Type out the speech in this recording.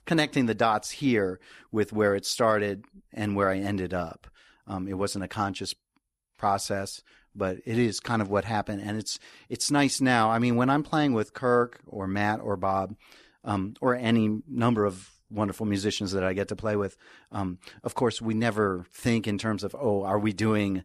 connecting the dots here with where it started and where I ended up. Um, it wasn't a conscious process. But it is kind of what happened and it's, it's nice now. I mean, when I'm playing with Kirk or Matt or Bob, um, or any number of Wonderful musicians that I get to play with. Um, of course, we never think in terms of oh, are we doing